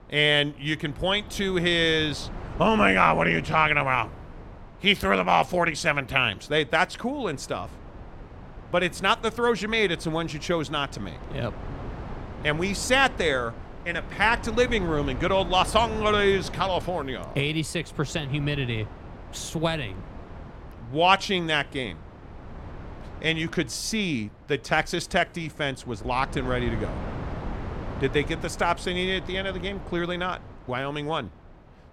And you can point to his, oh my God, what are you talking about? He threw the ball 47 times. They, that's cool and stuff. But it's not the throws you made, it's the ones you chose not to make. Yep. And we sat there in a packed living room in good old Los Angeles, California. 86% humidity, sweating, watching that game. And you could see the Texas Tech defense was locked and ready to go. Did they get the stops they needed at the end of the game? Clearly not. Wyoming won.